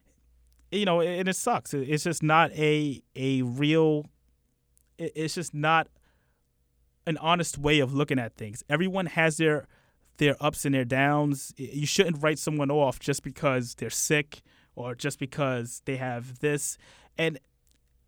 you know and it sucks it's just not a a real it's just not an honest way of looking at things everyone has their their ups and their downs you shouldn't write someone off just because they're sick or just because they have this and